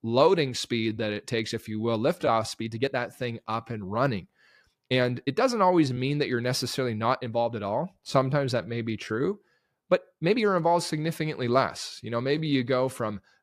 loading speed that it takes, if you will, liftoff speed to get that thing up and running. And it doesn't always mean that you're necessarily not involved at all. Sometimes that may be true, but maybe you're involved significantly less. You know, maybe you go from